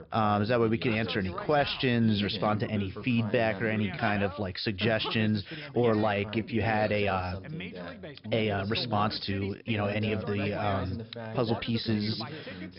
Is um, so that way we can answer any questions, respond to any feedback or any kind of like suggestions, or like if you had a uh, a uh, response to you know any of the um, puzzle pieces